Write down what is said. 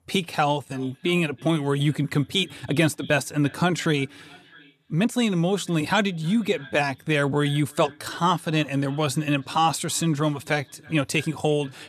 peak health and being at a point where you can compete against the best in the country. Mentally and emotionally, how did you get back there where you felt confident and there wasn't an imposter syndrome effect, you know, taking hold?